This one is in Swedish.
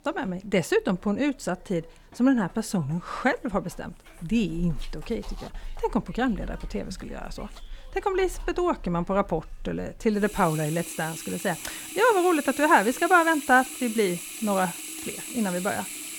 med mig dessutom på en utsatt tid som den här personen själv har bestämt. Det är inte okej tycker jag. Tänk om programledare på TV skulle göra så. Tänk om Lisbeth man på Rapport eller till det de Paula i Let's Dance skulle säga Ja, vad roligt att du är här. Vi ska bara vänta att vi blir några fler innan vi börjar.